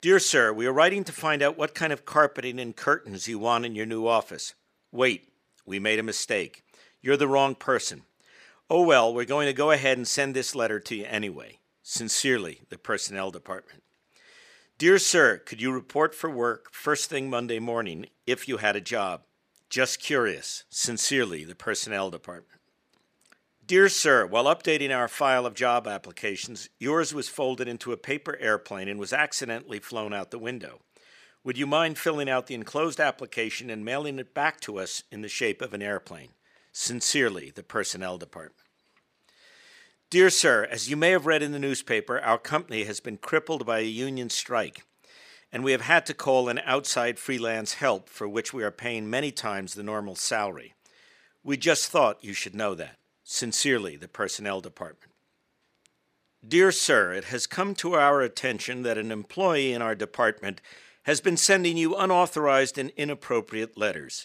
Dear Sir, we are writing to find out what kind of carpeting and curtains you want in your new office. Wait, we made a mistake. You're the wrong person. Oh well, we're going to go ahead and send this letter to you anyway. Sincerely, the Personnel Department. Dear Sir, could you report for work first thing Monday morning if you had a job? Just curious. Sincerely, the Personnel Department. Dear Sir, while updating our file of job applications, yours was folded into a paper airplane and was accidentally flown out the window. Would you mind filling out the enclosed application and mailing it back to us in the shape of an airplane? Sincerely, the Personnel Department. Dear Sir, as you may have read in the newspaper, our company has been crippled by a union strike. And we have had to call an outside freelance help for which we are paying many times the normal salary. We just thought you should know that. Sincerely, the Personnel Department. Dear Sir, it has come to our attention that an employee in our department has been sending you unauthorized and inappropriate letters.